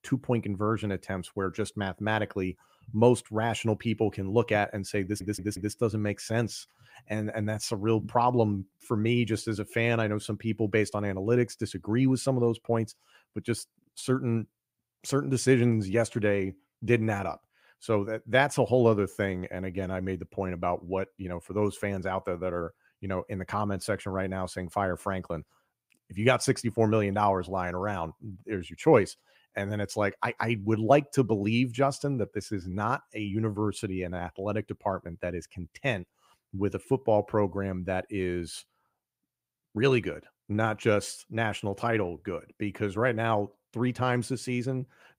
two point conversion attempts where just mathematically most rational people can look at and say this doesn't make sense and and that's a real problem for me just as a fan i know some people based on analytics disagree with some of those points but just certain certain decisions yesterday didn't add up so that that's a whole other thing and again i made the point about what you know for those fans out there that are you know in the comment section right now saying fire franklin if you got 64 million dollars lying around there's your choice and then it's like I, I would like to believe justin that this is not a university and athletic department that is content with a football program that is really good not just national title good because right now three times this season